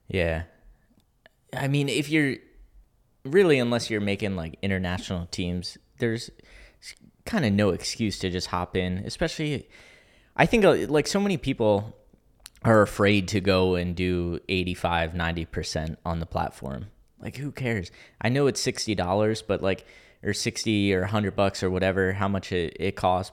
Yeah. I mean, if you're really, unless you're making like international teams, there's kind of no excuse to just hop in, especially, I think, like so many people are afraid to go and do 85 90% on the platform. Like who cares? I know it's $60, but like or 60 or 100 bucks or whatever, how much it it costs,